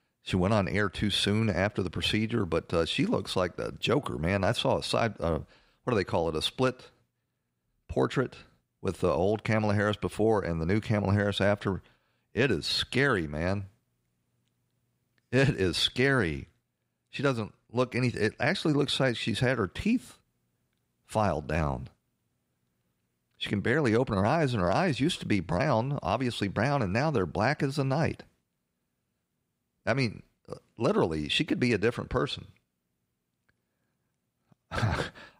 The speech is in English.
she went on air too soon after the procedure, but uh, she looks like the Joker, man. I saw a side. Uh, what do they call it? A split portrait with the old Kamala Harris before and the new Kamala Harris after. It is scary, man it is scary she doesn't look any it actually looks like she's had her teeth filed down she can barely open her eyes and her eyes used to be brown obviously brown and now they're black as a night i mean literally she could be a different person